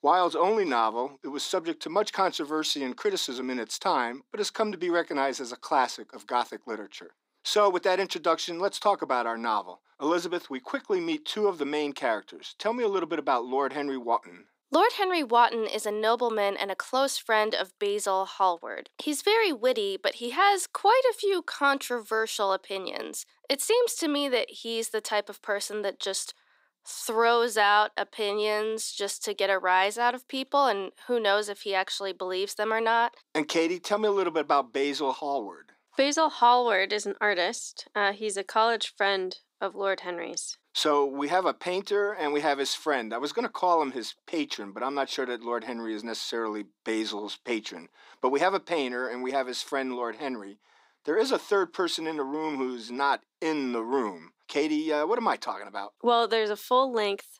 Wilde's only novel, it was subject to much controversy and criticism in its time, but has come to be recognized as a classic of Gothic literature. So, with that introduction, let's talk about our novel. Elizabeth, we quickly meet two of the main characters. Tell me a little bit about Lord Henry Wotton. Lord Henry Wotton is a nobleman and a close friend of Basil Hallward. He's very witty, but he has quite a few controversial opinions. It seems to me that he's the type of person that just throws out opinions just to get a rise out of people, and who knows if he actually believes them or not. And Katie, tell me a little bit about Basil Hallward. Basil Hallward is an artist. Uh, he's a college friend of Lord Henry's. So we have a painter and we have his friend. I was going to call him his patron, but I'm not sure that Lord Henry is necessarily Basil's patron. But we have a painter and we have his friend, Lord Henry. There is a third person in the room who's not in the room. Katie, uh, what am I talking about? Well, there's a full length,